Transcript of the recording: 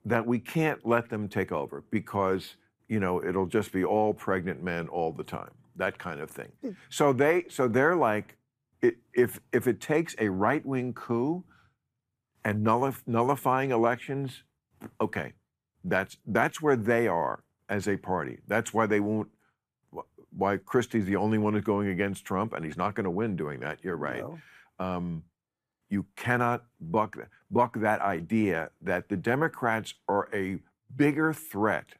that we can't let them take over because you know it'll just be all pregnant men all the time that kind of thing so they so they're like if if it takes a right wing coup and nullif- nullifying elections okay that's that's where they are as a party that's why they won't why Christie's the only one is going against Trump, and he's not going to win doing that. You're right. No. Um, you cannot buck that, that idea that the Democrats are a bigger threat.